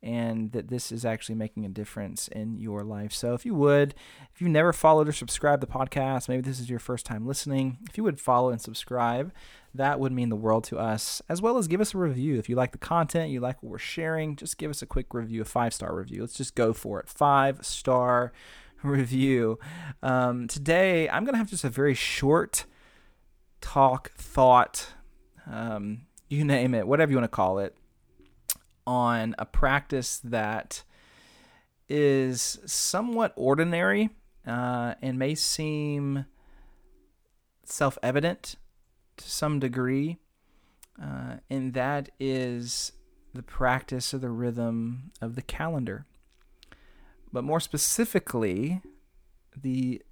and that this is actually making a difference in your life so if you would if you've never followed or subscribed to the podcast maybe this is your first time listening if you would follow and subscribe that would mean the world to us as well as give us a review if you like the content you like what we're sharing just give us a quick review a five star review let's just go for it five star review um today i'm going to have just a very short talk thought um you name it, whatever you want to call it, on a practice that is somewhat ordinary uh, and may seem self evident to some degree, uh, and that is the practice of the rhythm of the calendar, but more specifically, the